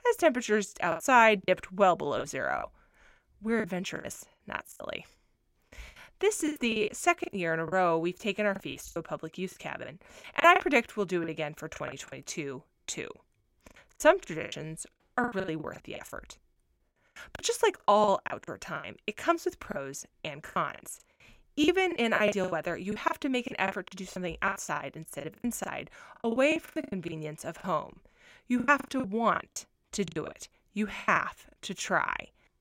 as temperatures outside dipped well below zero. We're adventurous, not silly. This is the second year in a row we've taken our feast to a public use cabin, and I predict we'll do it again for 2022, too. Some traditions are really worth the effort. But just like all outdoor time, it comes with pros and cons. Even in ideal weather, you have to make an effort to do something outside instead of inside, away from the convenience of home. You have to want to do it, you have to try.